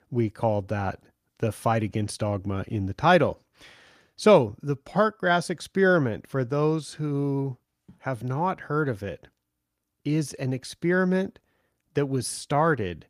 we called that the fight against dogma in the title. So the Park Grass Experiment, for those who have not heard of it, is an experiment that was started